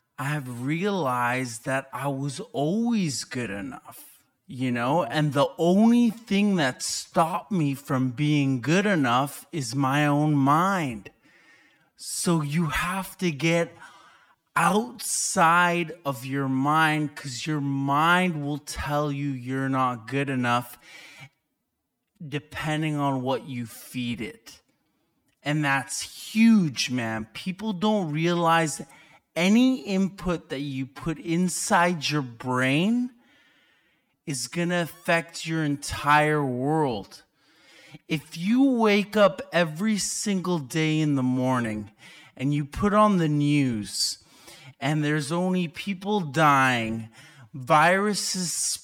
I've realized that I was always good enough, you know? And the only thing that stopped me from being good enough is my own mind. So you have to get outside of your mind cuz your mind will tell you you're not good enough depending on what you feed it. And that's huge, man. People don't realize any input that you put inside your brain is going to affect your entire world. If you wake up every single day in the morning and you put on the news and there's only people dying, viruses